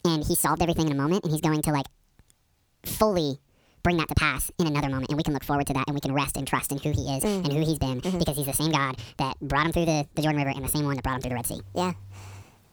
and He solved everything in a moment, and He's going to like fully bring that to pass in another moment. And we can look forward to that, and we can rest and trust in who He is mm. and who He's been mm-hmm. because He's the same God that brought Him through the, the Jordan River and the same one that brought Him through the Red Sea. Yeah.